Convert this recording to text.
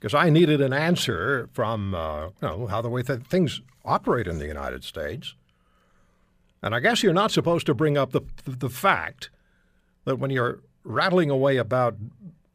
I needed an answer from uh, you know, how the way th- things operate in the United States. And I guess you're not supposed to bring up the, the, the fact that when you're rattling away about